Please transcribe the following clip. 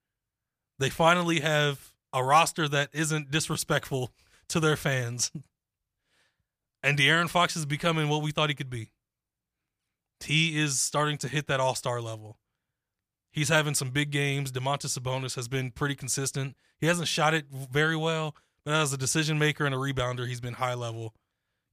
They finally have a roster that isn't disrespectful to their fans, and De'Aaron Fox is becoming what we thought he could be. T is starting to hit that all-star level. He's having some big games. Demontis Sabonis has been pretty consistent. He hasn't shot it very well, but as a decision maker and a rebounder, he's been high level.